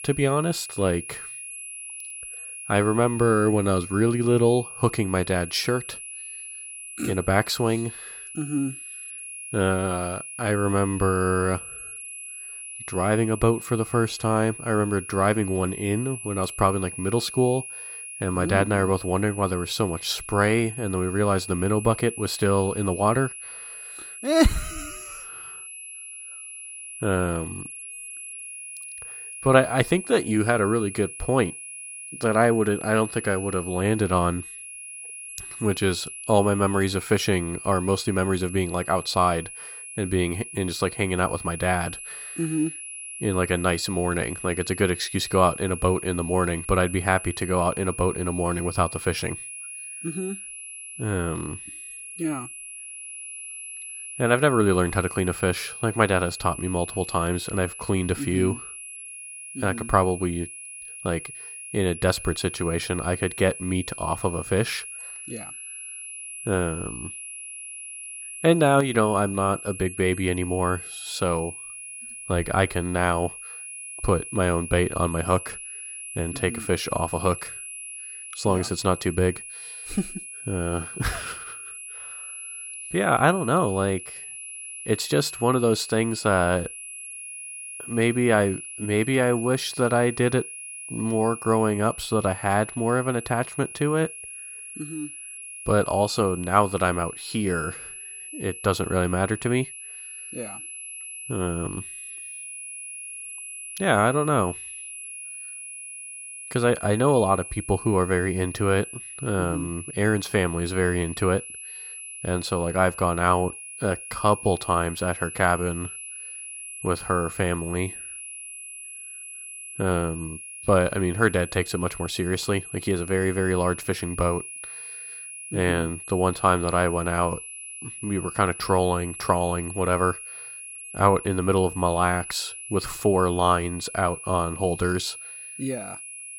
to be honest. Like, I remember when I was really little, hooking my dad's shirt in a backswing. Mm-hmm. Uh, I remember driving a boat for the first time. I remember driving one in when I was probably in like middle school, and my mm-hmm. dad and I were both wondering why there was so much spray, and then we realized the minnow bucket was still in the water. Eh. um. But I, I think that you had a really good point that I would—I don't think I would have landed on, which is all my memories of fishing are mostly memories of being like outside and being and just like hanging out with my dad mm-hmm. in like a nice morning. Like it's a good excuse to go out in a boat in the morning. But I'd be happy to go out in a boat in a morning without the fishing. Mm-hmm. Um. Yeah. And I've never really learned how to clean a fish. Like my dad has taught me multiple times, and I've cleaned a mm-hmm. few. Mm-hmm. I could probably, like, in a desperate situation, I could get meat off of a fish. Yeah. Um, and now, you know, I'm not a big baby anymore. So, like, I can now put my own bait on my hook and take mm-hmm. a fish off a hook as long yeah. as it's not too big. uh, yeah, I don't know. Like, it's just one of those things that maybe i maybe i wish that i did it more growing up so that i had more of an attachment to it mm-hmm. but also now that i'm out here it doesn't really matter to me yeah um yeah i don't know cuz I, I know a lot of people who are very into it um mm-hmm. aaron's family is very into it and so like i've gone out a couple times at her cabin with her family. Um, but I mean, her dad takes it much more seriously. Like, he has a very, very large fishing boat. Mm-hmm. And the one time that I went out, we were kind of trolling, trawling, whatever, out in the middle of Malax with four lines out on holders. Yeah.